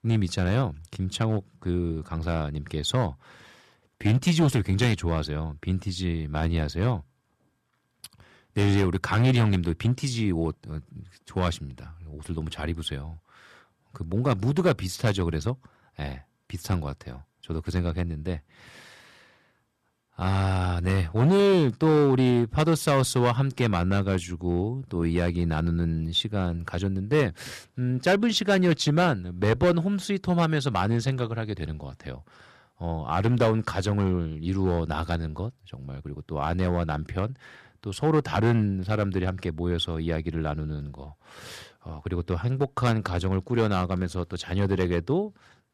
님 있잖아요. 김창옥 그 강사님께서 빈티지 옷을 굉장히 좋아하세요. 빈티지 많이 하세요. 내일 네, 우리 강일이 형님도 빈티지 옷 좋아하십니다. 옷을 너무 잘 입으세요. 그 뭔가 무드가 비슷하죠. 그래서 예 네, 비슷한 것 같아요. 저도 그 생각했는데. 아, 네. 오늘 또 우리 파도사우스와 함께 만나가지고 또 이야기 나누는 시간 가졌는데, 음, 짧은 시간이었지만 매번 홈스위트홈 하면서 많은 생각을 하게 되는 것 같아요. 어, 아름다운 가정을 이루어 나가는 것, 정말. 그리고 또 아내와 남편, 또 서로 다른 사람들이 함께 모여서 이야기를 나누는 것. 어, 그리고 또 행복한 가정을 꾸려나가면서 또 자녀들에게도